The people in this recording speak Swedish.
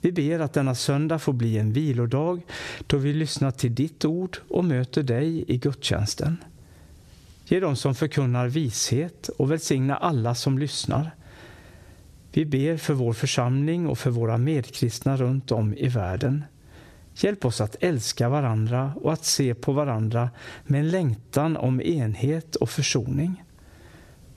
Vi ber att denna söndag får bli en vilodag då vi lyssnar till ditt ord och möter dig i gudstjänsten. Ge dem som förkunnar vishet och välsigna alla som lyssnar. Vi ber för vår församling och för våra medkristna runt om i världen. Hjälp oss att älska varandra och att se på varandra med en längtan om enhet och försoning.